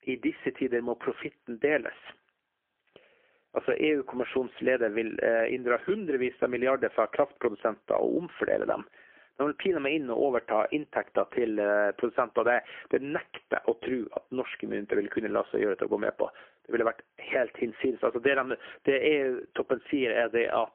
I disse tider må profitten deles. Altså, EU-kommisjonens leder vil eh, inndra hundrevis av milliarder fra kraftprodusenter og omfordele dem. De vil pine meg inn og overta inntekter til eh, produsenter det. Er, det nekter jeg å tro at norske myndigheter vil kunne la seg gjøre det å gå med. på. Det, altså det, de, det EU-toppen sier, er det